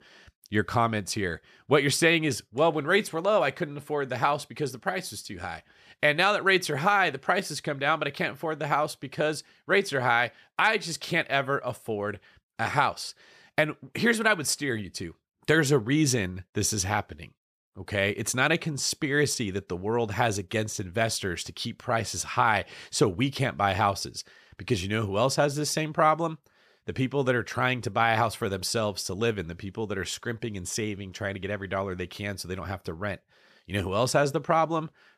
your comments here what you're saying is well when rates were low i couldn't afford the house because the price was too high and now that rates are high the prices come down but i can't afford the house because rates are high i just can't ever afford a house and here's what i would steer you to there's a reason this is happening Okay, it's not a conspiracy that the world has against investors to keep prices high so we can't buy houses. Because you know who else has the same problem? The people that are trying to buy a house for themselves to live in, the people that are scrimping and saving, trying to get every dollar they can so they don't have to rent. You know who else has the problem?